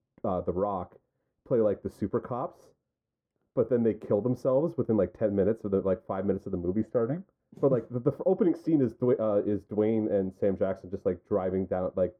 uh, the rock play like the super cops but then they kill themselves within like 10 minutes of or like five minutes of the movie starting but like the, the opening scene is uh, is Dwayne and Sam Jackson just like driving down like